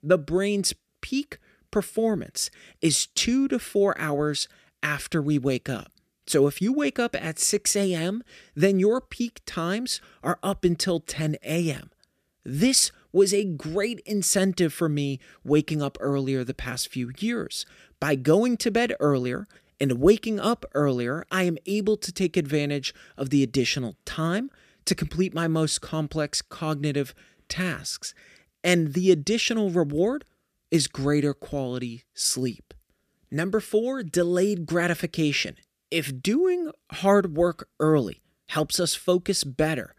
the brain's peak performance is two to four hours after we wake up. So, if you wake up at 6 a.m., then your peak times are up until 10 a.m. This was a great incentive for me waking up earlier the past few years. By going to bed earlier and waking up earlier, I am able to take advantage of the additional time to complete my most complex cognitive. Tasks and the additional reward is greater quality sleep. Number four, delayed gratification. If doing hard work early helps us focus better,